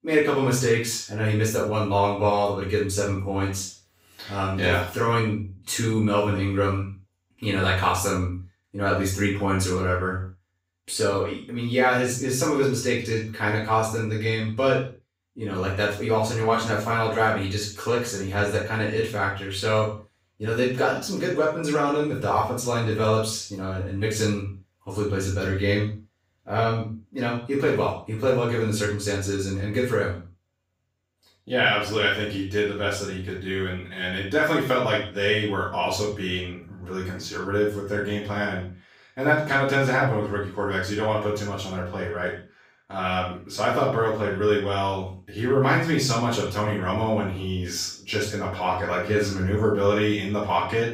made a couple mistakes. I know he missed that one long ball that would have given him seven points. Um, yeah, throwing two Melvin Ingram. You know that cost him. You know at least three points or whatever. So I mean, yeah, his, his some of his mistakes did kind of cost him the game. But you know, like that. You also you're watching that final drive and he just clicks and he has that kind of it factor. So. You know, they've got some good weapons around him. If the offensive line develops, you know, and and Mixon hopefully plays a better game. Um, you know, he played well. He played well given the circumstances and and good for him. Yeah, absolutely. I think he did the best that he could do. And, and it definitely felt like they were also being really conservative with their game plan. And, and that kind of tends to happen with rookie quarterbacks. You don't want to put too much on their play, right? um so i thought burrow played really well he reminds me so much of tony romo when he's just in the pocket like his mm-hmm. maneuverability in the pocket